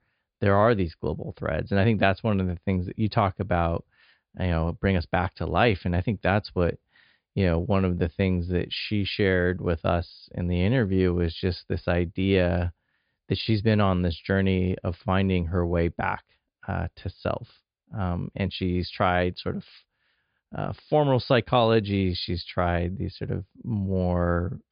There are these global threads. And I think that's one of the things that you talk about, you know, bring us back to life. And I think that's what, you know, one of the things that she shared with us in the interview was just this idea that she's been on this journey of finding her way back uh, to self. Um, and she's tried sort of uh, formal psychology, she's tried these sort of more